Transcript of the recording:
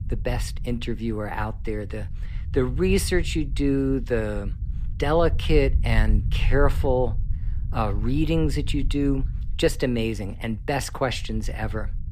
the best interviewer out there. the The research you do, the delicate and careful uh, readings that you do, just amazing, and best questions ever.